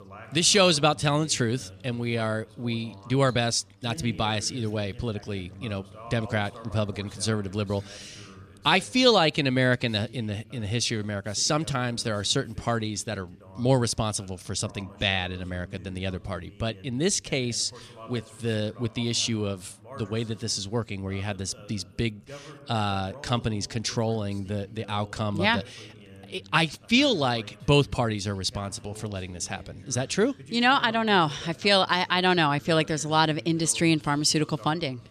this show is about telling the truth, and we are we do our best not to be biased either way politically. You know, Democrat, Republican, conservative, liberal. I feel like in America, in the, in the in the history of America, sometimes there are certain parties that are more responsible for something bad in America than the other party. But in this case, with the with the issue of the way that this is working, where you have this these big uh, companies controlling the the outcome yeah. of the i feel like both parties are responsible for letting this happen is that true you know i don't know i feel i, I don't know i feel like there's a lot of industry and pharmaceutical funding